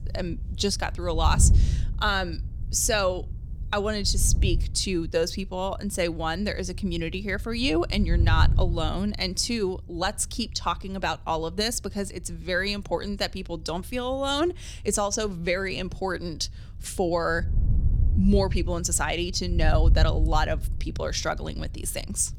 I'm just got through a loss um, so I wanted to speak to those people and say one, there is a community here for you, and you're not alone. And two, let's keep talking about all of this because it's very important that people don't feel alone. It's also very important for more people in society to know that a lot of people are struggling with these things.